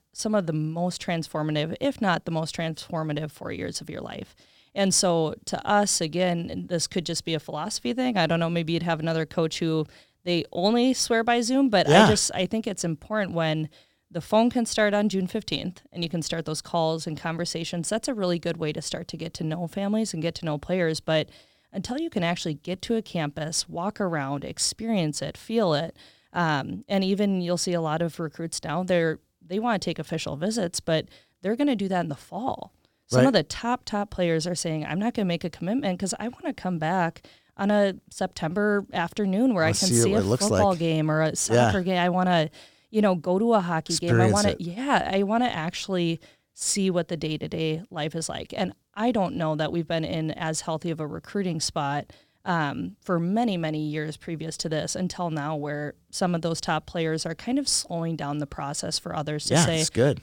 some of the most transformative, if not the most transformative, four years of your life and so to us again this could just be a philosophy thing i don't know maybe you'd have another coach who they only swear by zoom but yeah. i just i think it's important when the phone can start on june 15th and you can start those calls and conversations that's a really good way to start to get to know families and get to know players but until you can actually get to a campus walk around experience it feel it um, and even you'll see a lot of recruits down there they want to take official visits but they're going to do that in the fall some right. of the top, top players are saying, I'm not going to make a commitment because I want to come back on a September afternoon where I'll I can see, see it, a it football like. game or a soccer yeah. game. I want to, you know, go to a hockey Experience game. I want to, yeah, I want to actually see what the day to day life is like. And I don't know that we've been in as healthy of a recruiting spot um, for many, many years previous to this until now, where some of those top players are kind of slowing down the process for others yeah, to say, good.